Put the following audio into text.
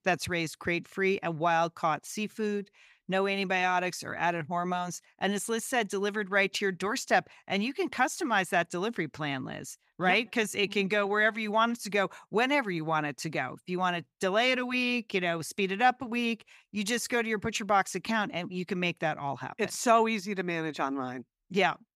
that's raised crate free, and wild caught seafood no antibiotics or added hormones and as liz said delivered right to your doorstep and you can customize that delivery plan liz right because yep. it can go wherever you want it to go whenever you want it to go if you want to delay it a week you know speed it up a week you just go to your butcher box account and you can make that all happen it's so easy to manage online yeah